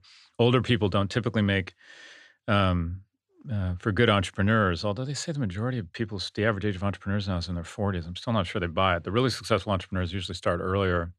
older people don't typically make um, uh, for good entrepreneurs, although they say the majority of people, the average age of entrepreneurs now is in their 40s. I'm still not sure they buy it. The really successful entrepreneurs usually start earlier.